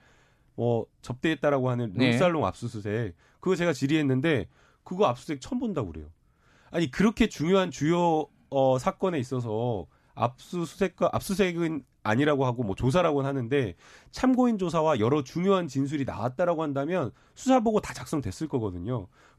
어, 접대했다라고 하는 롤 네. 살롱 압수수색 그거 제가 질의했는데 그거 압수색 처음 본다고 그래요. 아니 그렇게 중요한 주요 어, 사건에 있어서 압수수색과 압수색은 아니라고 하고 뭐 조사라고 하는데 참고인 조사와 여러 중요한 진술이 나왔다라고 한다면 수사보고 다 작성됐을 거거든요.